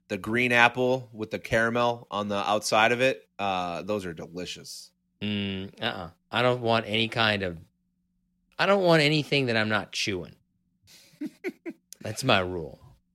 the green apple with the caramel on the outside of it. Uh, those are delicious. Mm, uh, uh-uh. I don't want any kind of. I don't want anything that I'm not chewing. That's my rule.